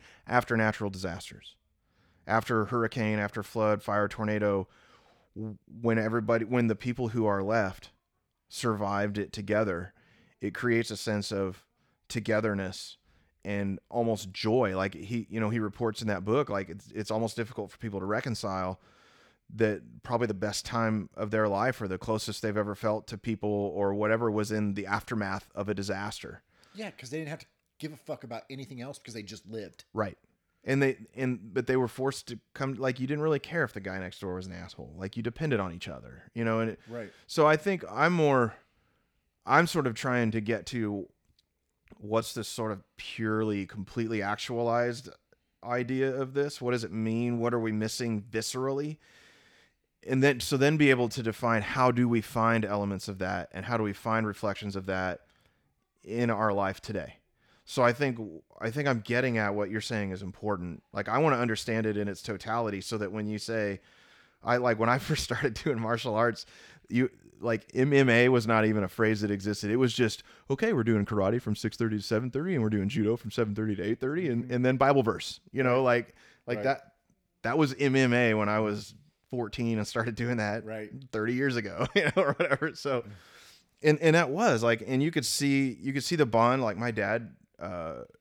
after natural disasters after hurricane after flood fire tornado when everybody when the people who are left survived it together it creates a sense of togetherness and almost joy like he you know he reports in that book like it's it's almost difficult for people to reconcile that probably the best time of their life or the closest they've ever felt to people or whatever was in the aftermath of a disaster yeah cuz they didn't have to give a fuck about anything else because they just lived right and they and but they were forced to come like you didn't really care if the guy next door was an asshole like you depended on each other you know and it, right so i think i'm more i'm sort of trying to get to what's this sort of purely completely actualized idea of this what does it mean what are we missing viscerally and then so then be able to define how do we find elements of that and how do we find reflections of that in our life today so I think I think I'm getting at what you're saying is important. Like I want to understand it in its totality, so that when you say, I like when I first started doing martial arts, you like MMA was not even a phrase that existed. It was just okay. We're doing karate from 6:30 to 7:30, and we're doing judo from 7:30 to 8:30, and and then Bible verse. You right. know, like like right. that. That was MMA when I was 14 and started doing that. Right. 30 years ago, you know, or whatever. So, and and that was like, and you could see you could see the bond. Like my dad. Uh,